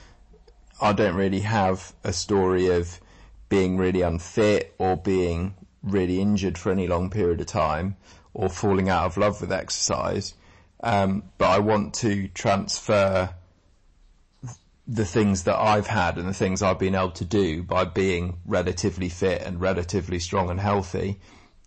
I don't really have a story of being really unfit or being really injured for any long period of time or falling out of love with exercise. Um, but i want to transfer the things that i've had and the things i've been able to do by being relatively fit and relatively strong and healthy